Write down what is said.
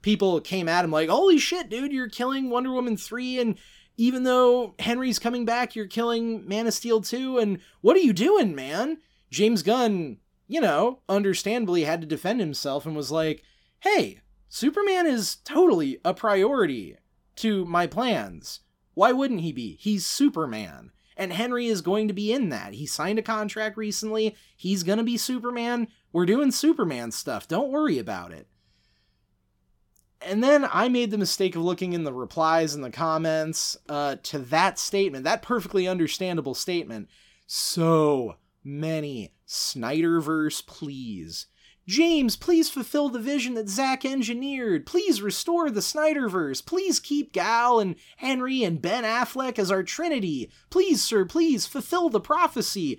people came at him like, Holy shit, dude, you're killing Wonder Woman 3, and even though Henry's coming back, you're killing Man of Steel 2, and what are you doing, man? James Gunn, you know, understandably had to defend himself and was like, Hey, Superman is totally a priority. To my plans. Why wouldn't he be? He's Superman. And Henry is going to be in that. He signed a contract recently. He's gonna be Superman. We're doing Superman stuff. Don't worry about it. And then I made the mistake of looking in the replies and the comments, uh, to that statement, that perfectly understandable statement. So many Snyderverse, please. James, please fulfill the vision that Zack engineered. Please restore the Snyderverse. Please keep Gal and Henry and Ben Affleck as our Trinity. Please, sir, please fulfill the prophecy